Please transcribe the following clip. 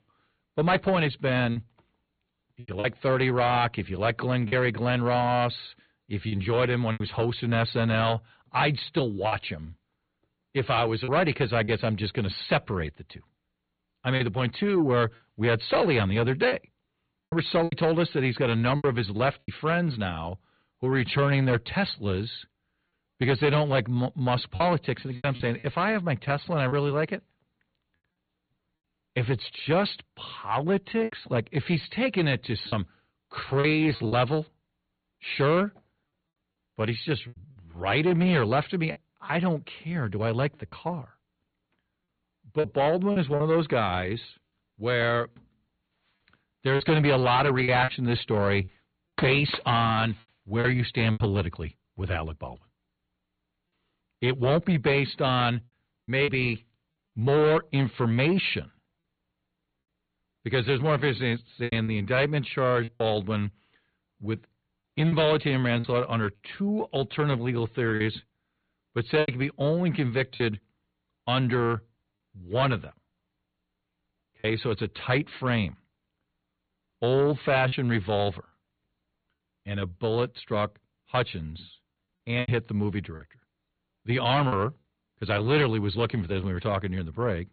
But my point has been: if you like Thirty Rock, if you like Glenn Gary Glenn Ross. If you enjoyed him when he was hosting SNL, I'd still watch him if I was a righty, because I guess I'm just going to separate the two. I made the point, too, where we had Sully on the other day. Remember, Sully told us that he's got a number of his lefty friends now who are returning their Teslas because they don't like m- Musk politics. And again, I'm saying if I have my Tesla and I really like it, if it's just politics, like if he's taking it to some craze level, sure. But he's just right of me or left of me. I don't care. Do I like the car? But Baldwin is one of those guys where there's going to be a lot of reaction to this story based on where you stand politically with Alec Baldwin. It won't be based on maybe more information because there's more information saying the indictment charged Baldwin with. Involuntary manslaughter under two alternative legal theories, but said he could be only convicted under one of them. Okay, so it's a tight frame, old-fashioned revolver, and a bullet struck Hutchins and hit the movie director. The armorer, because I literally was looking for this when we were talking here in the break,